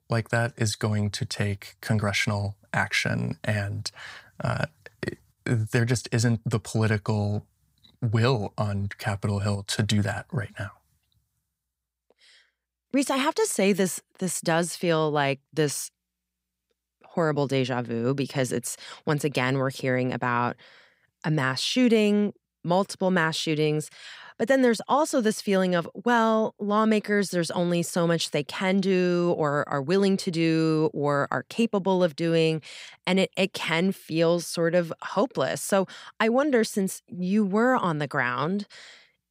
like that is going to take congressional action, and uh, it, there just isn't the political will on Capitol Hill to do that right now. Reese, I have to say this this does feel like this horrible deja vu because it's once again we're hearing about a mass shooting, multiple mass shootings. But then there's also this feeling of well, lawmakers there's only so much they can do or are willing to do or are capable of doing and it it can feel sort of hopeless. So I wonder since you were on the ground